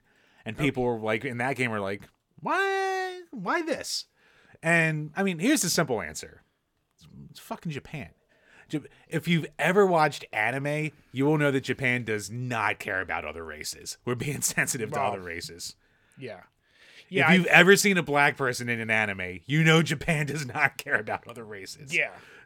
and people okay. were like in that game were like why why this and i mean here's the simple answer it's, it's fucking japan if you've ever watched anime you will know that japan does not care about other races we're being sensitive well, to other races yeah yeah, if you've I've, ever seen a black person in an anime, you know Japan does not care about other races. Yeah,